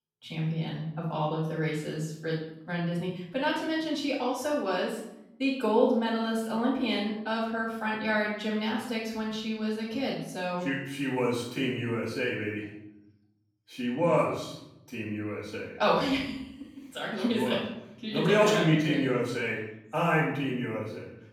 champion of all of the races for Run Disney. But not to mention, she also was the gold medalist Olympian of her front yard gymnastics when she was a kid. So she, she was Team USA, baby. She was. Team USA. Oh, yeah. sorry. She let me was. Like, Nobody else can be Team her. USA. I'm Team USA.